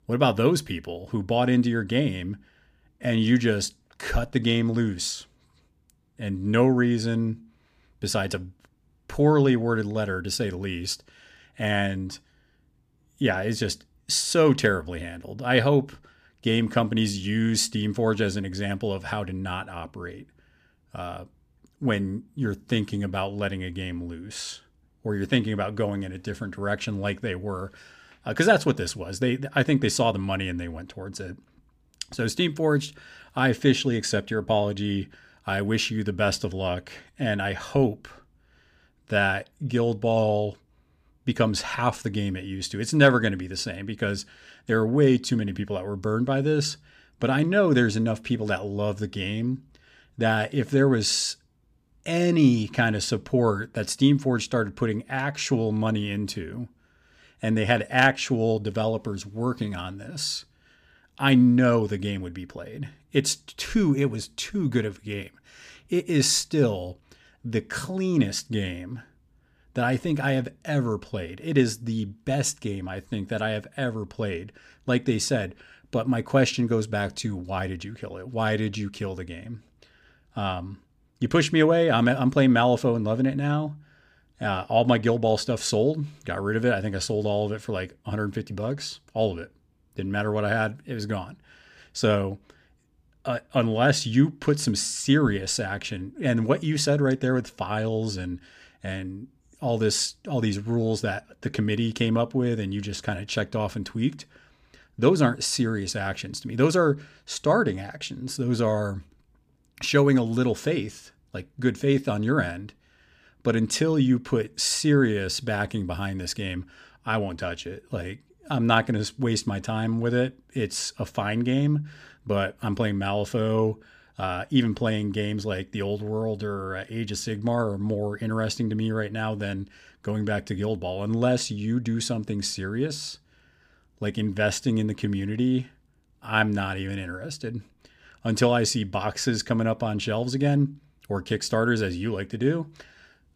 What about those people who bought into your game, and you just cut the game loose, and no reason besides a poorly worded letter, to say the least. And yeah, it's just so terribly handled. I hope. Game companies use Steamforge as an example of how to not operate uh, when you're thinking about letting a game loose or you're thinking about going in a different direction like they were. Because uh, that's what this was. They I think they saw the money and they went towards it. So Steamforged, I officially accept your apology. I wish you the best of luck. And I hope that Guild Ball becomes half the game it used to. It's never going to be the same because. There are way too many people that were burned by this, but I know there's enough people that love the game that if there was any kind of support that Steamforge started putting actual money into and they had actual developers working on this, I know the game would be played. It's too it was too good of a game. It is still the cleanest game. That I think I have ever played. It is the best game I think that I have ever played. Like they said, but my question goes back to why did you kill it? Why did you kill the game? Um, you pushed me away. I'm I'm playing Malifaux and loving it now. Uh, all my Guild Ball stuff sold. Got rid of it. I think I sold all of it for like 150 bucks. All of it. Didn't matter what I had. It was gone. So uh, unless you put some serious action and what you said right there with files and and all this, all these rules that the committee came up with, and you just kind of checked off and tweaked. Those aren't serious actions to me. Those are starting actions. Those are showing a little faith, like good faith on your end. But until you put serious backing behind this game, I won't touch it. Like I'm not going to waste my time with it. It's a fine game, but I'm playing Malifaux. Uh, even playing games like The Old World or Age of Sigmar are more interesting to me right now than going back to Guild Ball. Unless you do something serious, like investing in the community, I'm not even interested. Until I see boxes coming up on shelves again or Kickstarters, as you like to do,